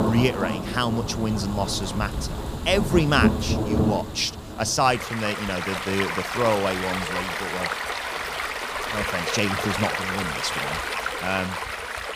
reiterating how much wins and losses matter. Every match you watched, aside from the, you know, the the, the throwaway ones where you thought, well, you know, no offense, Jay Lethal's not going to win this one. Um,